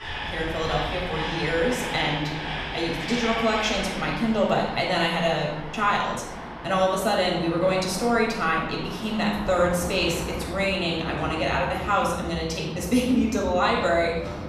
here in Philadelphia for years, and I used the digital collections for my Kindle, but I, then I had a child, and all of a sudden we were going to story time. It became that third space. It's raining. I want to get out of the house. I'm going to take this baby to the library.